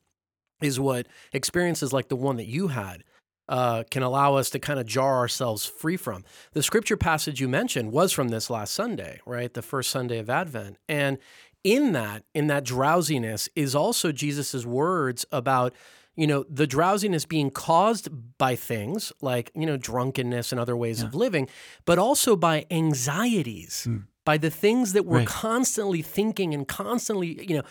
is what experiences like the one that you had. Uh, can allow us to kind of jar ourselves free from. The scripture passage you mentioned was from this last Sunday, right? The first Sunday of Advent. And in that, in that drowsiness is also Jesus' words about, you know, the drowsiness being caused by things like, you know, drunkenness and other ways yeah. of living, but also by anxieties, mm. by the things that we're right. constantly thinking and constantly, you know,